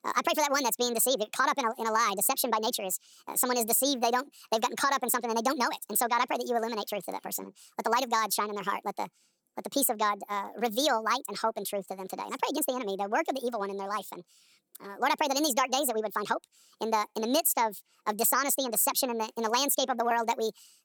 I pray for that one that's being deceived, caught up in a, in a lie deception by nature is uh, someone is deceived. They don't, they've gotten caught up in something and they don't know it. And so God, I pray that you illuminate truth to that person and let the light of God shine in their heart. Let the, let the peace of God, uh, reveal light and hope and truth to them today. And I pray against the enemy, the work of the evil one in their life and, uh, lord i pray that in these dark days that we would find hope in the in the midst of, of dishonesty and deception in the in the landscape of the world that we